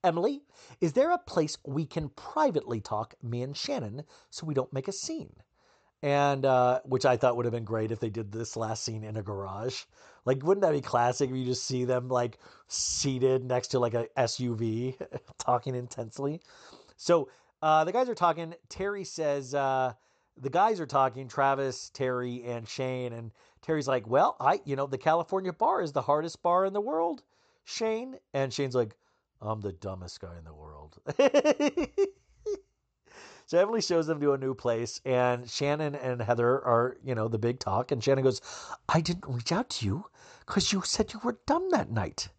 Emily, is there a place we can privately talk, me and Shannon, so we don't make a scene? And uh, which I thought would have been great if they did this last scene in a garage. Like, wouldn't that be classic if you just see them like seated next to like a SUV talking intensely? So uh the guys are talking. Terry says, uh, the guys are talking, Travis, Terry, and Shane. And Terry's like, well, I, you know, the California bar is the hardest bar in the world, Shane. And Shane's like, I'm the dumbest guy in the world. so Emily shows them to a new place, and Shannon and Heather are, you know, the big talk. And Shannon goes, I didn't reach out to you because you said you were dumb that night.